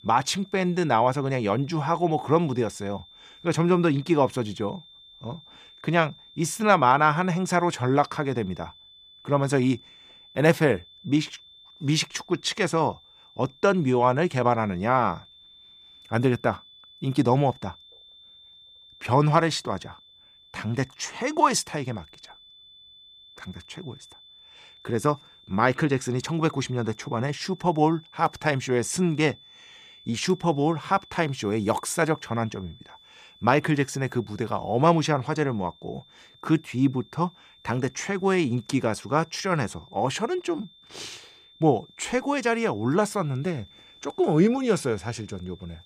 마칭 밴드 나와서 그냥 연주하고 뭐 그런 무대였어요. 그러니까 점점 더 인기가 없어지죠. 그냥 있으나 마나한 행사로 전락하게 됩니다. 그러면서 이 NFL 미식축구 측에서 어떤 묘안을 개발하느냐 안 되겠다 인기 너무 없다 변화를 시도하자 당대 최고의 스타에게 맡기자 당대 최고의 스타 그래서 마이클 잭슨이 1990년대 초반에 슈퍼볼 하프타임쇼에 쓴게이 슈퍼볼 하프타임쇼의 역사적 전환점입니다. 마이클 잭슨의 그 무대가 어마무시한 화제를 모았고 그 뒤부터 당대 최고의 인기 가수가 출연해서 어셔는 좀뭐 최고의 자리에 올랐었는데 조금 의문이었어요, 사실 전요번에